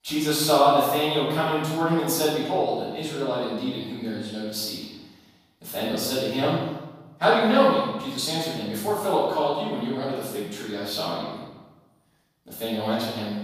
Jesus saw Nathanael coming toward him and said, Behold, an Israelite indeed in whom there is no deceit. Nathanael said to him, How do you know me? Jesus answered him, Before Philip called you, when you were under the fig tree, I saw you. Nathanael answered him,